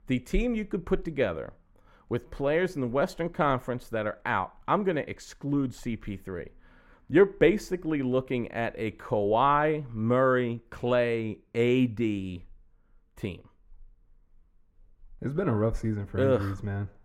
The team you could put together with players in the Western Conference that are out, I'm going to exclude CP3. You're basically looking at a Kawhi, Murray, Clay, AD team. It's been a rough season for Ugh. injuries, man.